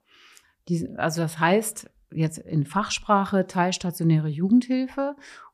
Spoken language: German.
Die, also, das heißt jetzt in Fachsprache Teilstationäre Jugendhilfe.